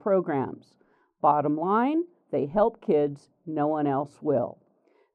bottom line they help kids no one else will